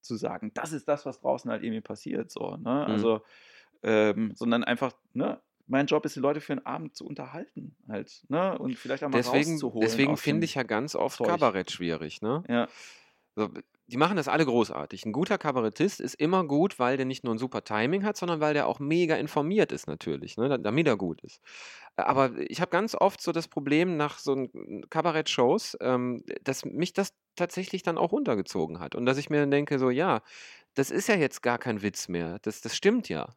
zu sagen, das ist das, was draußen halt irgendwie passiert. So, ne? Also, mhm. ähm, sondern einfach, ne, mein Job ist, die Leute für den Abend zu unterhalten, halt, ne? Und vielleicht einmal deswegen, rauszuholen. Deswegen finde ich ja ganz oft Kabarett schwierig, ne? Ja. So, die machen das alle großartig. Ein guter Kabarettist ist immer gut, weil der nicht nur ein super Timing hat, sondern weil der auch mega informiert ist, natürlich, ne? damit er gut ist. Aber ich habe ganz oft so das Problem nach so ein Kabarettshows, ähm, dass mich das tatsächlich dann auch runtergezogen hat. Und dass ich mir dann denke: So, ja, das ist ja jetzt gar kein Witz mehr. Das, das stimmt ja.